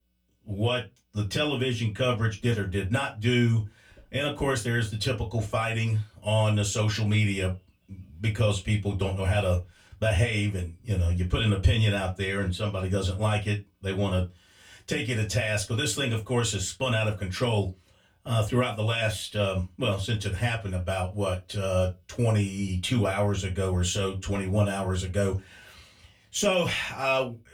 what the television coverage did or did not do, and of course, there's the typical fighting on the social media. Because people don't know how to behave, and you know, you put an opinion out there, and somebody doesn't like it, they want to take it to task. Or well, this thing, of course, has spun out of control uh, throughout the last, um, well, since it happened, about what uh, twenty-two hours ago or so, twenty-one hours ago. So uh,